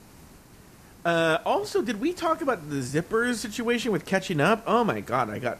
Uh, also, did we talk about the zippers situation with catching up? Oh my god, I